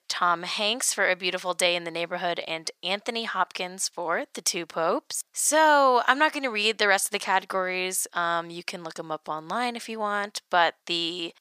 Tom Hanks for A Beautiful Day in the Neighborhood, and Anthony Hopkins for The Two Popes. So I'm not going to read the rest of the categories. Um, you can look them up online if you want. But the